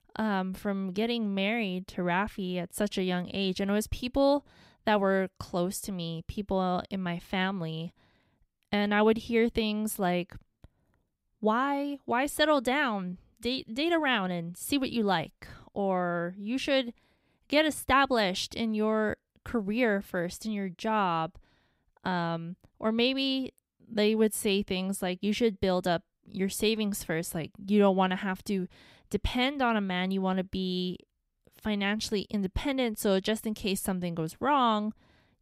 um, from getting married to Rafi at such a young age. And it was people that were close to me, people in my family, and I would hear things like, "Why, why settle down? Date, date around, and see what you like, or you should." Get established in your career first, in your job. Um, or maybe they would say things like, you should build up your savings first. Like, you don't want to have to depend on a man. You want to be financially independent. So, just in case something goes wrong,